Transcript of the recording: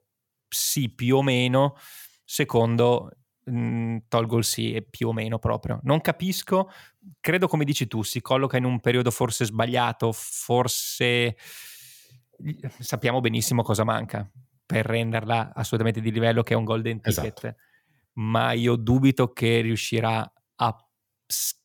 sì, più o meno. secondo mh, tolgo il sì, è più o meno proprio. Non capisco, credo, come dici tu. Si colloca in un periodo forse sbagliato, forse sappiamo benissimo cosa manca per renderla assolutamente di livello, che è un Golden 27 ma io dubito che riuscirà a